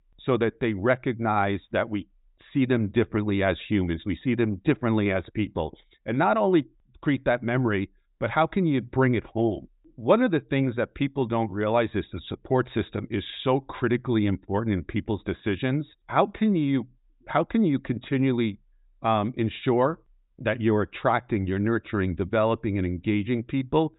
so that they recognize that we See them differently as humans. We see them differently as people, and not only create that memory, but how can you bring it home? One of the things that people don't realize is the support system is so critically important in people's decisions. How can you how can you continually um, ensure that you're attracting, you're nurturing, developing, and engaging people,